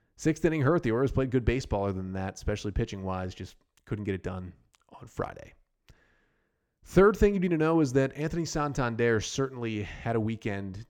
sixth inning hurt. The Orioles played good baseballer than that, especially pitching wise, just couldn't get it done on Friday. Third thing you need to know is that Anthony Santander certainly had a weekend